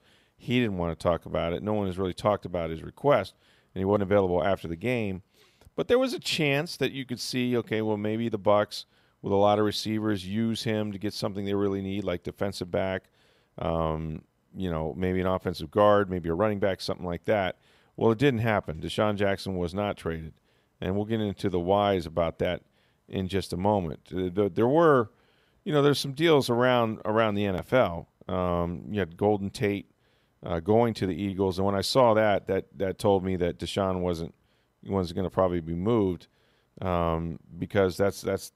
He didn't want to talk about it. No one has really talked about his request, and he wasn't available after the game. But there was a chance that you could see, okay, well, maybe the Bucks with a lot of receivers use him to get something they really need, like defensive back, um, you know, maybe an offensive guard, maybe a running back, something like that. Well, it didn't happen. Deshaun Jackson was not traded, and we'll get into the whys about that in just a moment. there were, you know, there's some deals around around the NFL. Um, you had Golden Tate. Uh, going to the Eagles, and when I saw that, that that told me that Deshaun wasn't was going to probably be moved um, because that's that's